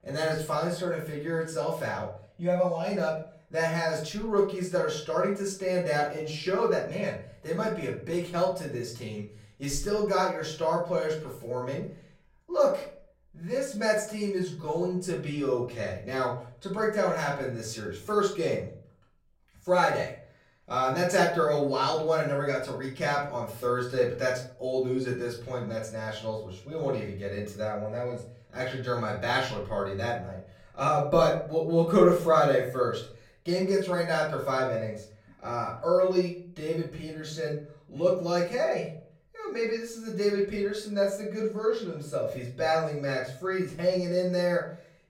and that is finally starting to figure itself out. You have a lineup that has two rookies that are starting to stand out and show that, man, they might be a big help to this team. You still got your star players performing. Look, this Mets team is going to be okay. Now, to break down what happened this series, first game, Friday. Uh, and that's after a wild one I never got to recap on Thursday, but that's old news at this point Mets Nationals, which we won't even get into that one. That was actually during my bachelor party that night. Uh, but we'll, we'll go to Friday first. Game gets rained out after five innings. Uh, early, David Peterson looked like, hey, maybe this is a David Peterson that's the good version of himself. He's battling Max freeze, hanging in there.